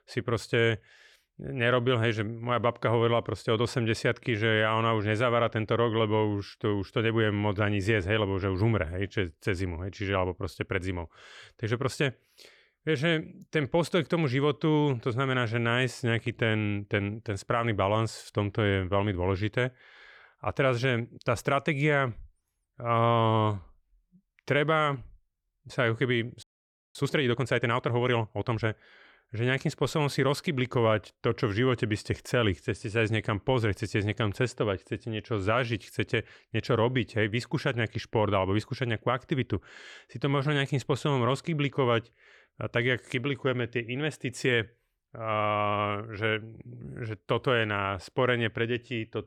si proste nerobil. Hej, že moja babka hovorila proste od 80 že ja ona už nezavara tento rok, lebo už to, už to nebudem môcť ani zjesť, hej, lebo že už umre hej, čiže, cez zimu, hej, čiže alebo proste pred zimou. Takže proste, vieš, že ten postoj k tomu životu, to znamená, že nájsť nejaký ten, ten, ten správny balans v tomto je veľmi dôležité. A teraz, že tá stratégia, Uh, treba sa ako keby sústrediť, dokonca aj ten autor hovoril o tom, že, že nejakým spôsobom si rozkyblikovať to, čo v živote by ste chceli, chcete sa ísť niekam pozrieť, chcete z niekam cestovať, chcete niečo zažiť, chcete niečo robiť, aj vyskúšať nejaký šport alebo vyskúšať nejakú aktivitu si to možno nejakým spôsobom rozkyblikovať, a tak ako kyblikujeme tie investície a, že, že toto je na sporenie pre deti